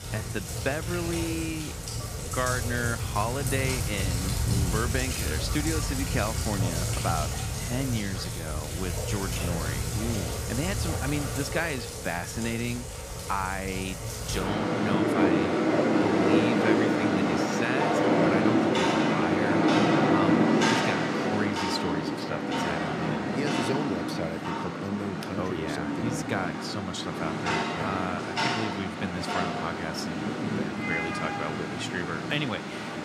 at the Beverly Gardner Holiday Inn in mm. Burbank or Studio City, California, about ten years ago with George Nori, mm. and they had some. I mean, this guy is fascinating. I don't know if I believe everything that he says, but I don't think he's a liar. Um, he's got crazy stories of stuff that's yeah. happened to him. He has his own website, I think, called Unknown Country oh, yeah. or something he's like that. He's got so much stuff out there. Yeah. Uh, I can't believe we've been this far in the podcast and have barely talked about Willie Strieber. Anyway, uh,